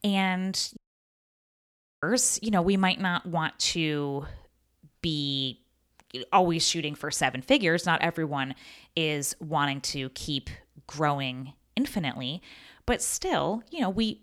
And entrepreneurs, you know, we might not want to be always shooting for seven figures. Not everyone is wanting to keep growing infinitely, but still, you know, we